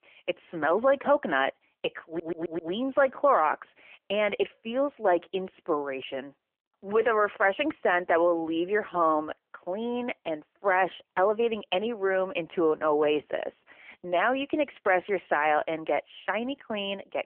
It smells like coconut, it cleans like Clorox, and it feels like inspiration. With a refreshing scent that will leave your home clean and fresh, elevating any room into an oasis. Now you can express your style and get shiny clean, get